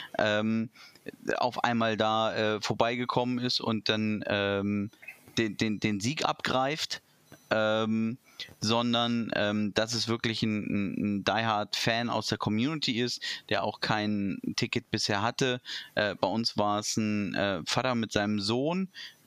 auf einmal da äh, vorbeigekommen ist und dann ähm, den, den, den Sieg abgreift, ähm, sondern ähm, dass es wirklich ein ein diehard Fan aus der Community ist, der auch kein Ticket bisher hatte. Äh, bei uns war es ein äh, Vater mit seinem Sohn,